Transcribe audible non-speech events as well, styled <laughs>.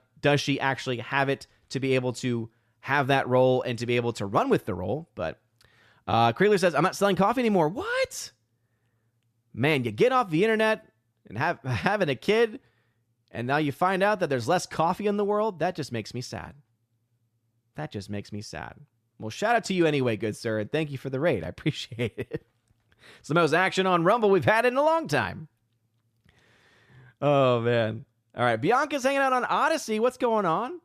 does she actually have it to be able to have that role and to be able to run with the role. But Crayler uh, says I'm not selling coffee anymore. What? Man, you get off the internet and have having a kid, and now you find out that there's less coffee in the world. That just makes me sad. That just makes me sad. Well, shout out to you anyway, good sir, and thank you for the raid. I appreciate it. <laughs> it's the most action on Rumble we've had in a long time. Oh man! All right, Bianca's hanging out on Odyssey. What's going on?